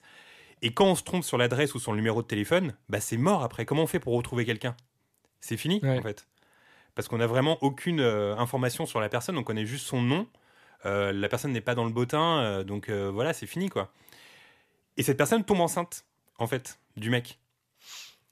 Et quand on se trompe sur l'adresse ou son numéro de téléphone, bah, c'est mort après. Comment on fait pour retrouver quelqu'un C'est fini, ouais. en fait. Parce qu'on n'a vraiment aucune euh, information sur la personne, on connaît juste son nom. Euh, la personne n'est pas dans le bottin, euh, donc euh, voilà, c'est fini, quoi. Et cette personne tombe enceinte, en fait, du mec.